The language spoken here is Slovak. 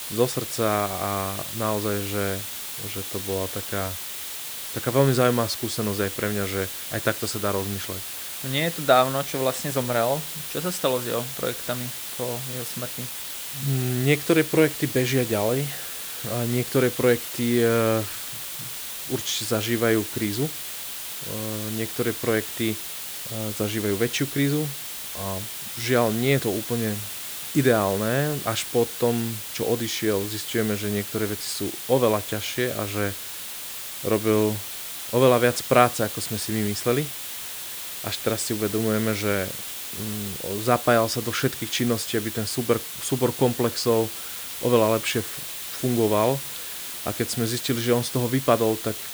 zo srdca a naozaj, že že to bola taká, taká veľmi zaujímavá skúsenosť aj pre mňa, že aj takto sa dá rozmýšľať. No nie je to dávno, čo vlastne zomrel. Čo sa stalo s jeho projektami po jeho smrti? Niektoré projekty bežia ďalej, niektoré projekty určite zažívajú krízu, niektoré projekty zažívajú väčšiu krízu a žiaľ nie je to úplne ideálne. Až po tom, čo odišiel, zistujeme, že niektoré veci sú oveľa ťažšie a že robil oveľa viac práce, ako sme si my mysleli. Až teraz si uvedomujeme, že mm, zapájal sa do všetkých činností, aby ten súbor komplexov oveľa lepšie f- fungoval. A keď sme zistili, že on z toho vypadol, tak